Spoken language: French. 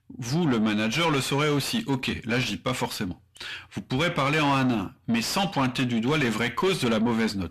Vous, le manager, le saurez aussi. Ok, là, je dis pas forcément. Vous pourrez parler en un, mais sans pointer du doigt les vraies causes de la mauvaise